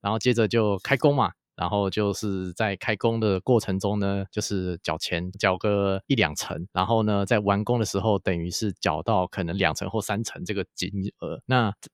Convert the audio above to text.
然后接着就开工嘛。然后就是在开工的过程中呢，就是缴钱缴个一两层，然后呢，在完工的时候，等于是缴到可能两层或三层这个金额。那